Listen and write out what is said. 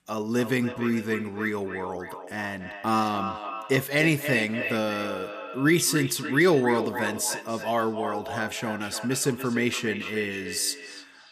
a living breathing real world and um if anything the recent real world events of our world have shown us misinformation is